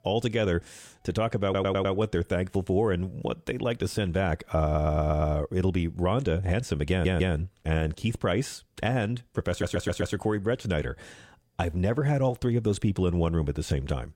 all together to talk about what they're thankful for and what they'd like to send back. Uh, it'll be Rhonda Handsome again, and Keith Price, and Professor Corey Bretschneider. I've never had all three of those people in one room at the same time.